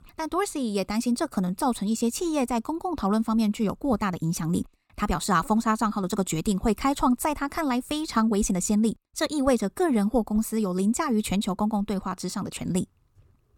但 Dorsey 也担心，这可能造成一些企业在公共讨论方面具有过大的影响力。他表示：“啊，封杀账号的这个决定会开创在他看来非常危险的先例。这意味着个人或公司有凌驾于全球公共对话之上的权利。